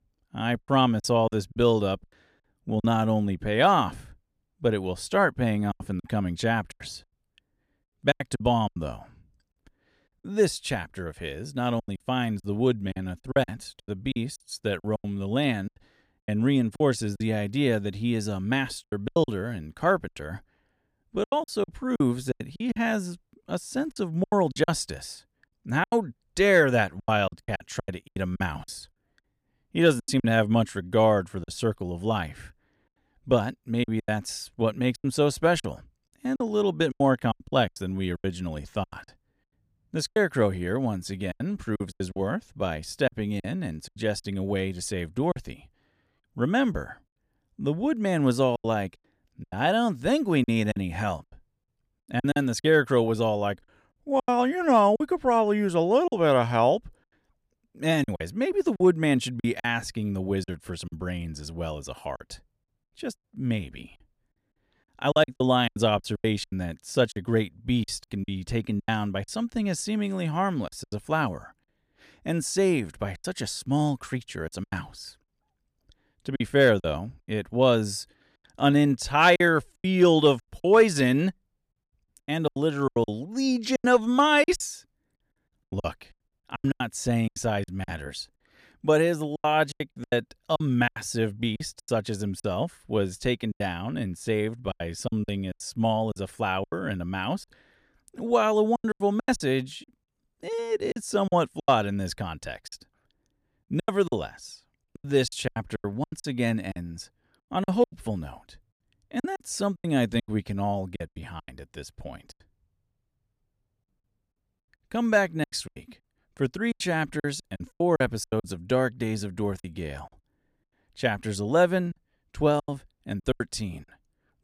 I promise all this build up will not only pay off, but it will start paying off in the coming chapters. Back to Baum, though. This chapter of his not only finds the woodman a threat to the beasts that roam the land, and reinforces the idea that he is a master builder and carpenter, but also proves that he has a sense of moral justice. How dare that wildcat try to eat a mouse! He doesn't seem to have much regard for the circle of life. But maybe that's what makes him so special, and a little bit more complex than we originally thought. The Scarecrow here, once again, proves his worth by stepping in and suggesting a way to save Dorothy. Remember, the Woodman was all like, I don't think we need any help. And then the Scarecrow was all like, Well, you know, we could probably use a little bit of help. Anyways, maybe the Woodman should be asking the Wizard for some brains as well as a heart. Just maybe. I like the Lion's observation that such a great beast can be taken down by something as seemingly harmless as a flower, and saved by such a small creature as a mouse. To be fair, though, it was an entire field of poison and a literal legion of mice. Look. I'm not saying size matters, but his logic that a massive beast such as himself was taken down and saved by something as small as a flower and a mouse, while a wonderful message, it is somewhat flawed in this context. Nevertheless, this chapter once again ends on a hopeful note, and that's something I think we can all get behind at this point. Come back next week. For three chapters and four episodes of Dark Days of Dorothy Gale-Chapters eleven, twelve, and